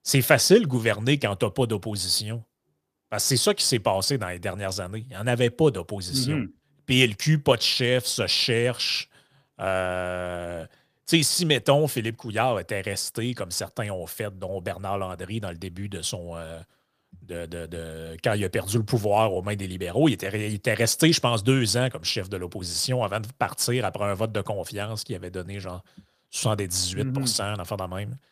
C'est facile de gouverner quand tu n'as pas d'opposition. Parce que c'est ça qui s'est passé dans les dernières années. Il n'y en avait pas d'opposition. Mm-hmm. PLQ, pas de chef, se cherche. Euh, si mettons, Philippe Couillard était resté, comme certains ont fait, dont Bernard Landry, dans le début de son. Euh, de, de, de, quand il a perdu le pouvoir aux mains des libéraux. Il était, il était resté, je pense, deux ans comme chef de l'opposition avant de partir après un vote de confiance qui avait donné genre 78 en affaire de même.